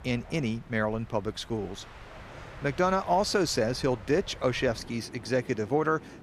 in any Maryland public schools. McDonough also says he'll ditch Oshievsky's executive order